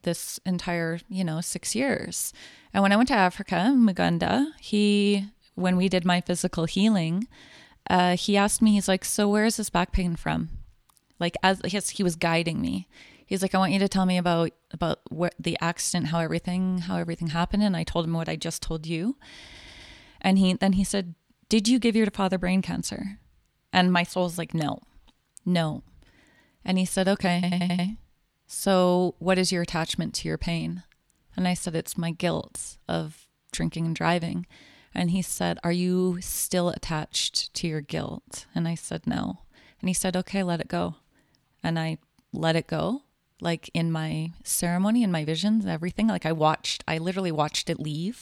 this entire, you know, six years. And when I went to Africa, Uganda, he, when we did my physical healing, uh, he asked me, he's like, so where is this back pain from? Like as yes, he was guiding me, he's like, I want you to tell me about, about what, the accident, how everything how everything happened. And I told him what I just told you. And he then he said, did you give your father brain cancer? And my soul's like, no, no. And he said, okay, so what is your attachment to your pain? And I said, it's my guilt of drinking and driving. And he said, are you still attached to your guilt? And I said, no. And he said, okay, let it go. And I let it go, like in my ceremony and my visions, everything. Like I watched, I literally watched it leave.